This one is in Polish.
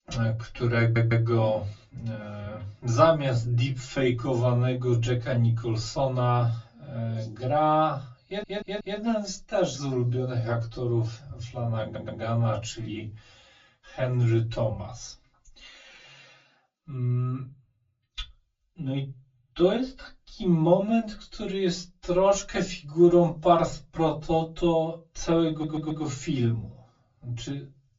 którego e, zamiast deepfake'owanego Jacka Nicholsona e, gra jeden z też z ulubionych aktorów Flanagana, czyli Henry Thomas. Mm, no i to jest taki moment, który jest troszkę figurą pars pro toto całego filmu. Znaczy,